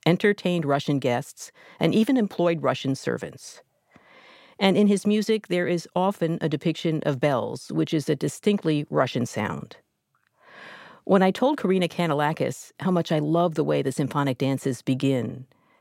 Entertained Russian guests, and even employed Russian servants. And in his music, there is often a depiction of bells, which is a distinctly Russian sound. When I told Karina Kanalakis how much I love the way the symphonic dances begin,